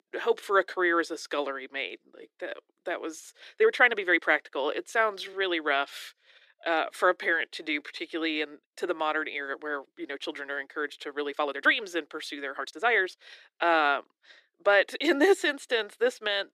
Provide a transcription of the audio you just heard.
hope for a career as a scullery maid. Like that, that was, they were trying to be very practical. It sounds really rough. Uh, for a parent to do particularly in to the modern era where you know children are encouraged to really follow their dreams and pursue their heart's desires um, but in this instance this meant